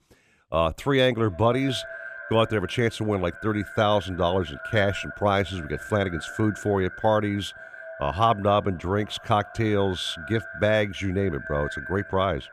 uh, three angler buddies go out there have a chance to win like thirty thousand dollars in cash and prizes. We got Flanagan's food for you, parties, uh, hobnobbing, drinks, cocktails, gift bags, you name it, bro. It's a great prize.